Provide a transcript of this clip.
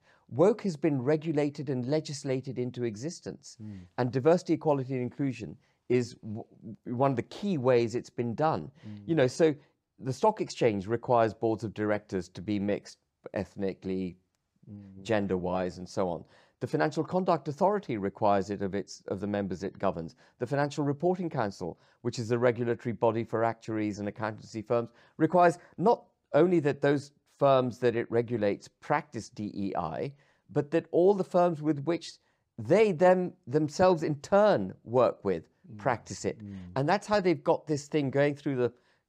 woke has been regulated and legislated into existence. Mm. and diversity, equality and inclusion is w- one of the key ways it's been done. Mm. you know, so the stock exchange requires boards of directors to be mixed ethnically. Mm-hmm. gender wise and so on the financial conduct authority requires it of its of the members it governs the financial reporting council which is the regulatory body for actuaries and accountancy firms requires not only that those firms that it regulates practice dei but that all the firms with which they them themselves in turn work with mm-hmm. practice it mm-hmm. and that's how they've got this thing going through the